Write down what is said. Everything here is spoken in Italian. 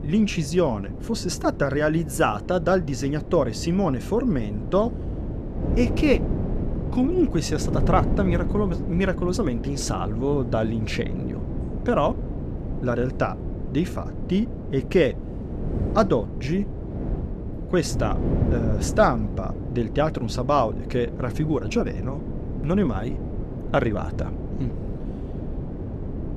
l'incisione fosse stata realizzata dal disegnatore Simone Formento e che comunque sia stata tratta miracolo- miracolosamente in salvo dall'incendio. Però la realtà dei fatti è che ad oggi questa eh, stampa del Teatro Un Sabaud che raffigura Giaveno non è mai arrivata.